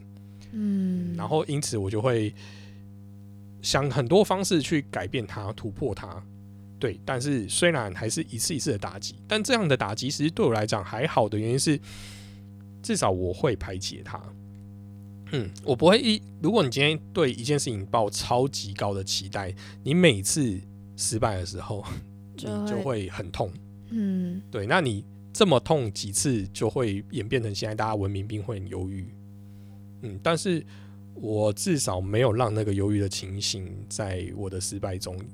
嗯？嗯，然后因此我就会想很多方式去改变他，突破他。对，但是虽然还是一次一次的打击，但这样的打击其实对我来讲还好的原因是，至少我会排解它。嗯，我不会一如果你今天对一件事情抱超级高的期待，你每次失败的时候，你就会很痛。嗯，对，那你这么痛几次，就会演变成现在大家文明并会很忧郁。嗯，但是我至少没有让那个忧郁的情形在我的失败中